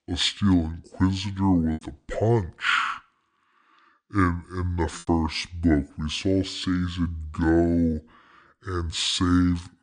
a steel inquisitor with a punch, in in the first book. We saw Sazed go and save